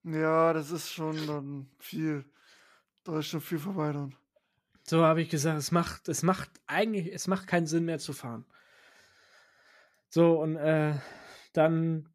Ja, das ist schon dann viel, da ist schon viel vorbei dann. So habe ich gesagt, es macht, es macht eigentlich, es macht keinen Sinn mehr zu fahren. So, und äh, dann